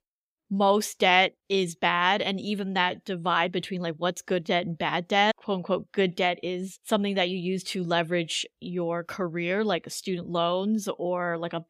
most debt is bad. And even that divide between like what's good debt and bad debt, quote unquote, good debt is something that you use to leverage your career, like student loans or like a